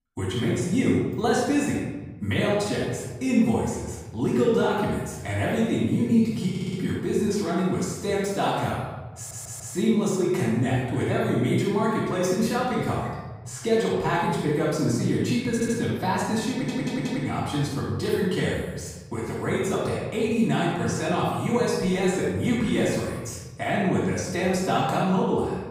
which makes you less busy. Mail checks, invoices, legal documents, and everything you need to keep your business running with Stamps.com. Seamlessly connect with every major marketplace and shopping cart. Schedule package pickups and see your cheapest and fastest shipping options from different carriers with rates up to 89% off USPS and UPS rates and with the Stamps.com mobile app.